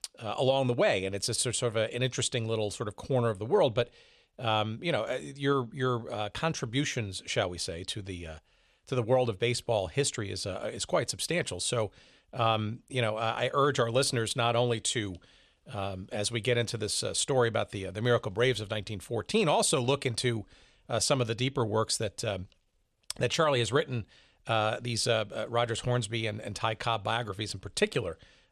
uh, along the way, and it's a sort of, sort of a, an interesting little sort of corner of the world. But um, you know, your your uh, contributions, shall we say, to the uh, to the world of baseball history is uh, is quite substantial. So um, you know, I, I urge our listeners not only to um, as we get into this uh, story about the uh, the Miracle Braves of nineteen fourteen, also look into uh, some of the deeper works that uh, that Charlie has written. Uh, these uh, uh, Rogers Hornsby and, and Ty Cobb biographies, in particular,